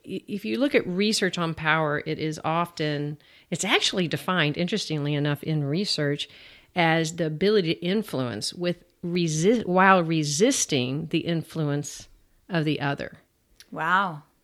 If you look at research on power, it is often, it's actually defined, interestingly enough, in research as the ability to influence with resist, while resisting the influence of the other. Wow.